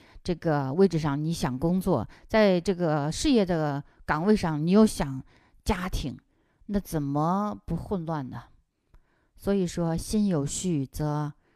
这个位置上你想工作，在这个事业的岗位上你又想家庭，那怎么不混乱呢？所以说，心有序则